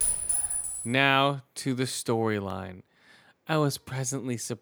Now to the storyline. I was presently